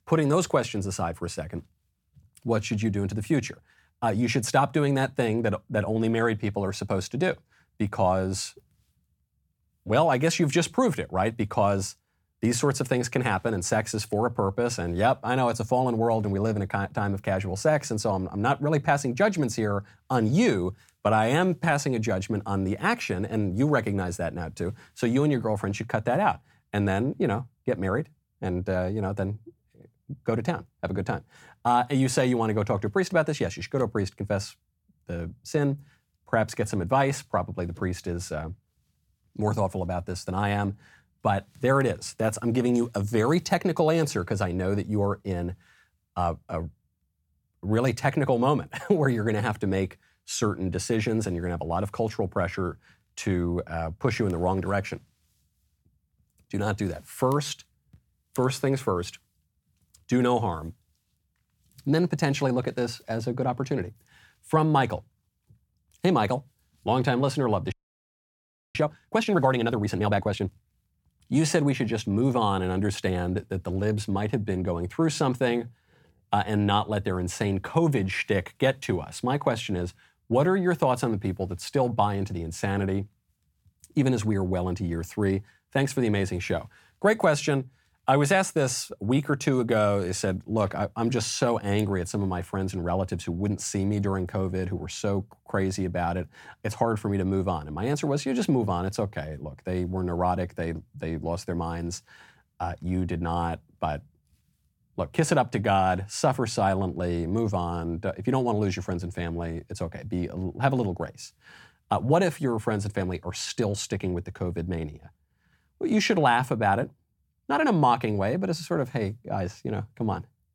putting those questions aside for a second what should you do into the future uh, you should stop doing that thing that, that only married people are supposed to do because well i guess you've just proved it right because These sorts of things can happen, and sex is for a purpose. And yep, I know it's a fallen world, and we live in a time of casual sex. And so I'm I'm not really passing judgments here on you, but I am passing a judgment on the action, and you recognize that now too. So you and your girlfriend should cut that out. And then, you know, get married, and, uh, you know, then go to town. Have a good time. Uh, And you say you want to go talk to a priest about this? Yes, you should go to a priest, confess the sin, perhaps get some advice. Probably the priest is uh, more thoughtful about this than I am but there it is That's, i'm giving you a very technical answer because i know that you're in a, a really technical moment where you're going to have to make certain decisions and you're going to have a lot of cultural pressure to uh, push you in the wrong direction do not do that first first things first do no harm and then potentially look at this as a good opportunity from michael hey michael longtime listener love the show question regarding another recent mailbag question you said we should just move on and understand that the libs might have been going through something uh, and not let their insane COVID shtick get to us. My question is what are your thoughts on the people that still buy into the insanity, even as we are well into year three? Thanks for the amazing show. Great question. I was asked this a week or two ago. They said, Look, I, I'm just so angry at some of my friends and relatives who wouldn't see me during COVID, who were so crazy about it. It's hard for me to move on. And my answer was, You just move on. It's OK. Look, they were neurotic. They, they lost their minds. Uh, you did not. But look, kiss it up to God, suffer silently, move on. If you don't want to lose your friends and family, it's OK. Be a, have a little grace. Uh, what if your friends and family are still sticking with the COVID mania? Well, you should laugh about it. Not in a mocking way, but as a sort of, hey guys, you know, come on,